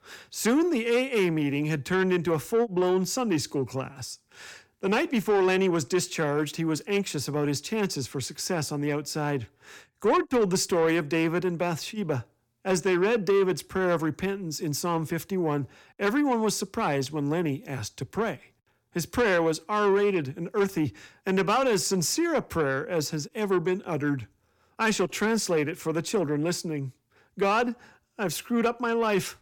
Soon the AA meeting had turned into a full blown Sunday school class. The night before Lenny was discharged, he was anxious about his chances for success on the outside. Gord told the story of David and Bathsheba. As they read David's prayer of repentance in Psalm 51, everyone was surprised when Lenny asked to pray. His prayer was R rated and earthy, and about as sincere a prayer as has ever been uttered. I shall translate it for the children listening God, I've screwed up my life.